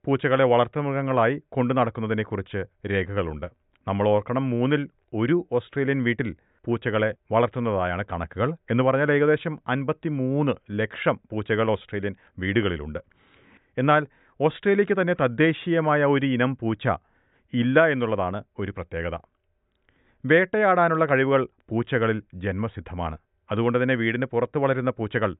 പൂച്ചകളെ വളർത്തുമൃഗങ്ങളായി കൊണ്ടു നടക്കുന്നതിനെക്കുറിച്ച് രേഖകളുണ്ട് നമ്മൾ ഓർക്കണം മൂന്നിൽ ഒരു ഓസ്ട്രേലിയൻ വീട്ടിൽ പൂച്ചകളെ വളർത്തുന്നതായാണ് കണക്കുകൾ എന്ന് പറഞ്ഞാൽ ഏകദേശം അൻപത്തി മൂന്ന് ലക്ഷം പൂച്ചകൾ ഓസ്ട്രേലിയൻ വീടുകളിലുണ്ട് എന്നാൽ ഓസ്ട്രേലിയയ്ക്ക് തന്നെ തദ്ദേശീയമായ ഒരു ഇനം പൂച്ച ഇല്ല എന്നുള്ളതാണ് ഒരു പ്രത്യേകത വേട്ടയാടാനുള്ള കഴിവുകൾ പൂച്ചകളിൽ ജന്മസിദ്ധമാണ് അതുകൊണ്ട് തന്നെ വീടിന് പുറത്തു വളരുന്ന പൂച്ചകൾ